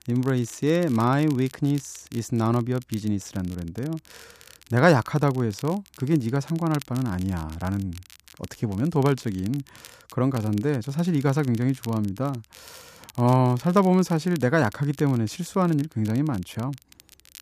Embrace의 My weakness is none of your business라는 노래인데요 내가 약하다고 해서 그게 네가 상관할 바는 아니야 라는 어떻게 보면 도발적인 그런 가사인데 저 사실 이 가사 굉장히 좋아합니다. 어, 살다 보면 사실 내가 약하기 때문에 실수하는 일 굉장히 많죠.